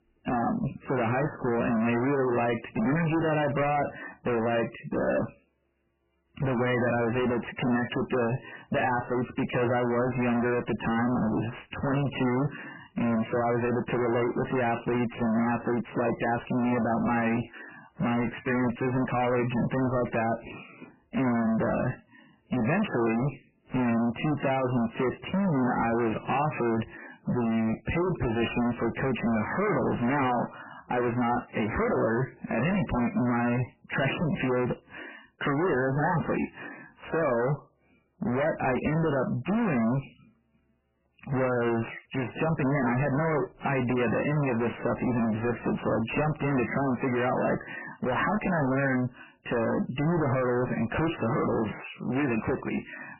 um, for the high school, and they really liked the energy that I brought. They liked the the way that I was able to connect with the the athletes because I was younger at the time. I was twenty two. And so I was able to relate with the athletes, and the athletes liked asking me about my, my experiences in college and things like that. And uh, eventually in 2015, I was offered the paid position for coaching the hurdles. Now I was not a hurdler at any point in my track and field career as an athlete. So what I ended up doing. Was just jumping in. I had no idea that any of this stuff even existed. So I jumped in to try and figure out, like, well, how can I learn to do the hurdles and coach the hurdles really quickly?